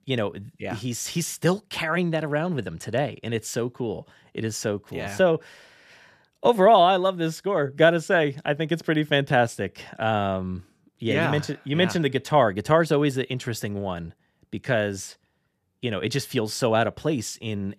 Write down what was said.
you know, yeah. he's he's still carrying that around with him today, and it's so cool. It is so cool. Yeah. So overall i love this score gotta say i think it's pretty fantastic um yeah, yeah. you mentioned you yeah. mentioned the guitar guitar is always the interesting one because you know it just feels so out of place in